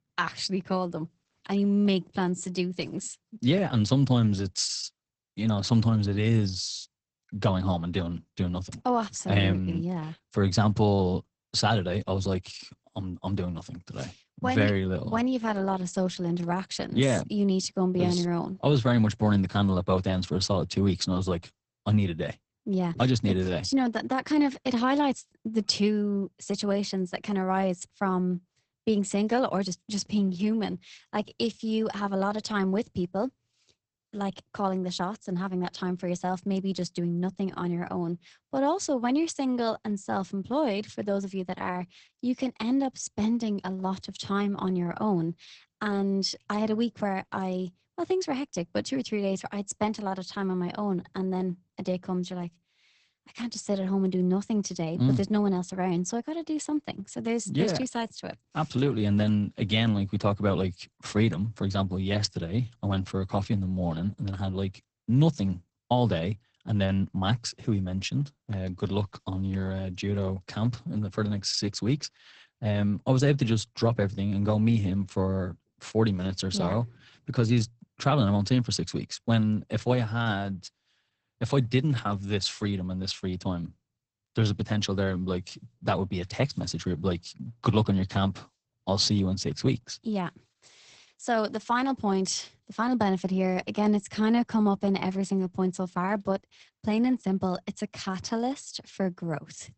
actually call them and you make plans to do things. Yeah. And sometimes it's you know, sometimes it is going home and doing doing nothing. Oh, absolutely. Um, yeah. For example, Saturday, I was like, I'm I'm doing nothing today. When very it, little. When you've had a lot of social interactions, yeah, you need to go and be on your own. I was very much burning the candle at both ends for a solid two weeks and I was like, I need a day yeah i just needed it you know that, that kind of it highlights the two situations that can arise from being single or just just being human like if you have a lot of time with people like calling the shots and having that time for yourself maybe just doing nothing on your own but also when you're single and self-employed for those of you that are you can end up spending a lot of time on your own and i had a week where i well, things were hectic, but two or three days where i'd spent a lot of time on my own, and then a day comes you're like, i can't just sit at home and do nothing today, mm. but there's no one else around, so i got to do something. so there's there's yeah. two sides to it. absolutely. and then again, like, we talk about like freedom, for example, yesterday, i went for a coffee in the morning and then I had like nothing all day, and then max, who we mentioned, uh, good luck on your uh, judo camp in the, for the next six weeks. Um, i was able to just drop everything and go meet him for 40 minutes or so yeah. because he's. Traveling, I'm on him for six weeks. When if I had, if I didn't have this freedom and this free time, there's a potential there. like, that would be a text message where, be like, good luck on your camp. I'll see you in six weeks. Yeah. So the final point, the final benefit here again, it's kind of come up in every single point so far, but plain and simple, it's a catalyst for growth.